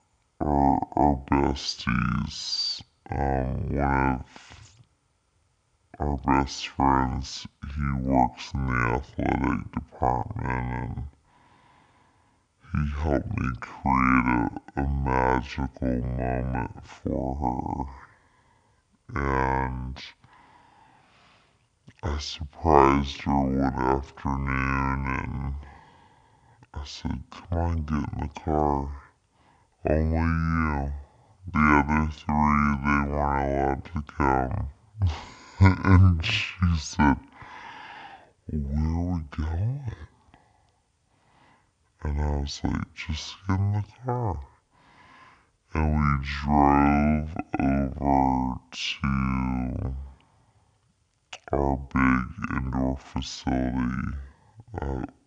our, our besties. Um, one of our best friends, he works in the athletic department and he helped me create a, a magical moment for her. And I surprised her one afternoon and I said, Come on, get in the car. Only you. The other three, they weren't allowed to come. and she said, Well, where are we going? And I was like, Just get in the car. And we drove over to. Our big indoor facility. Uh,